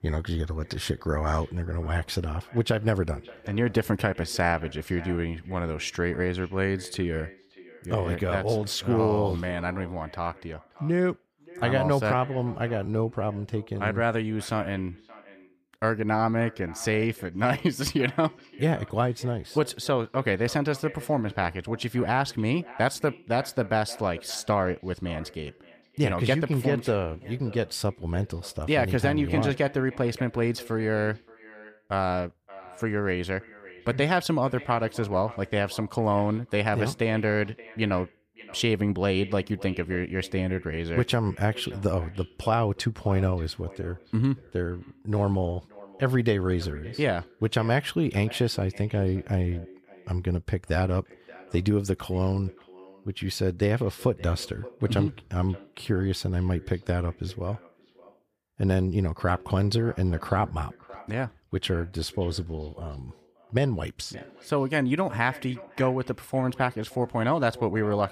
You know, because you got to let the shit grow out, and they're going to wax it off, which I've never done. And you're a different type of savage if you're doing one of those straight razor blades to your oh my yeah, god old school oh man i don't even want to talk to you nope I'm i got no set. problem i got no problem taking i'd rather use something ergonomic and safe and nice you know yeah it glides nice what's so okay they sent us the performance package which if you ask me that's the that's the best like start with manscaped yeah, you know get, you the can performance... get the you can get supplemental stuff yeah because then you, you can want. just get the replacement blades for your uh for your razor but they have some other products as well. Like they have some cologne. They have yeah. a standard, you know, shaving blade, like you'd think of your your standard razor. Which I'm actually... The, the Plow 2.0 is what their, mm-hmm. their normal everyday razor is. Yeah. Which I'm actually anxious. I think I, I, I'm I going to pick that up. They do have the cologne, which you said. They have a foot duster, which mm-hmm. I'm I'm curious and I might pick that up as well. And then, you know, Crop Cleanser and the Crop Mop. Yeah. Which are disposable um, Men wipes. Yeah. So again, you don't have to go with the performance package 4.0. That's what we were